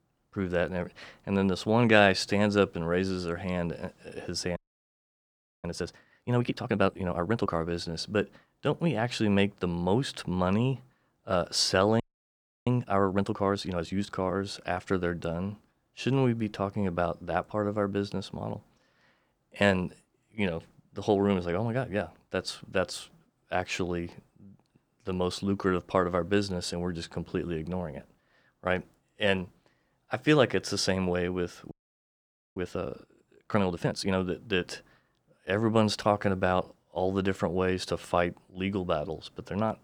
that, and everything. and then this one guy stands up and raises their hand, his hand, and says, you know, we keep talking about you know our rental car business, but don't we actually make the most money uh, selling our rental cars, you know, as used cars after they're done? shouldn't we be talking about that part of our business model and you know the whole room is like oh my god yeah that's that's actually the most lucrative part of our business and we're just completely ignoring it right and i feel like it's the same way with with uh, criminal defense you know that that everyone's talking about all the different ways to fight legal battles but they're not